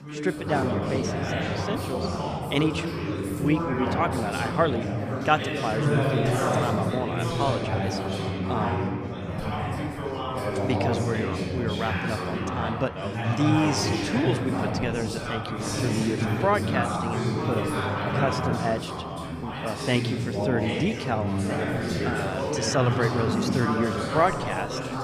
strip it down to your basic seven essentials and each week we'll be talking about it i hardly got to pliers and looking at the time i won't i apologize um, because we are, we are wrapping up on time. But these tools we put together as a thank you for 30 years of broadcasting, and we put a custom etched uh, thank you for 30 decal on it uh, to celebrate Rosie's 30 years of broadcast.